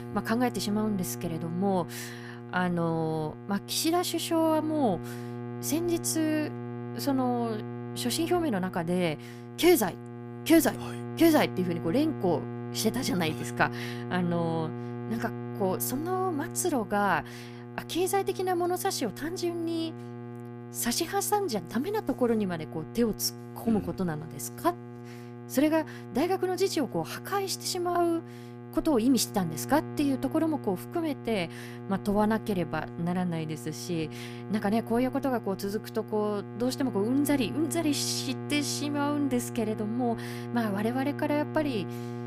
考えてしまうんですけれどもあの、まあ、岸田首相はもう先日その所信表明の中で経済経済、はい、経済っていうふうにこう連呼してたじゃないですか、はい、あのなんかこうその末路が経済的な物差しを単純に差し挟んじゃダメなところにまでこう手を突っ込むことなのですか、うん、それが大学の自治をこう破壊してしまうことを意味してたんですかっていうところもこう含めて、まあ、問わなければならないですしなんかねこういうことがこう続くとこうどうしてもうんざりうんざりしてしまうんですけれども、まあ、我々からやっぱり